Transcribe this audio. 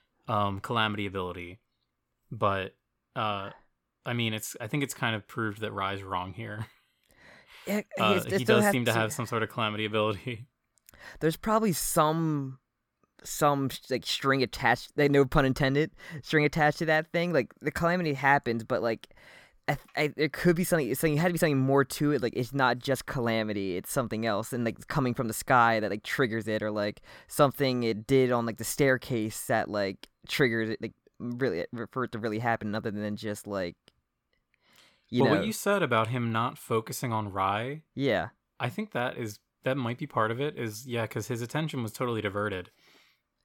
um, calamity ability. But uh, I mean, it's I think it's kind of proved that Rai's wrong here. uh, yeah, he does seem to have some sort of calamity ability. There's probably some. Some like string attached, like no pun intended. String attached to that thing, like the calamity happens, but like, I, I there could be something. Something it had to be something more to it. Like it's not just calamity; it's something else. And like coming from the sky that like triggers it, or like something it did on like the staircase that like triggers it, like really for it to really happen, other than just like, you well, know, what you said about him not focusing on Rye. Yeah, I think that is that might be part of it. Is yeah, because his attention was totally diverted.